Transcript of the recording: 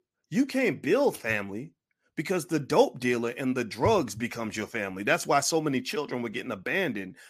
you can't build family because the dope dealer and the drugs becomes your family that's why so many children were getting abandoned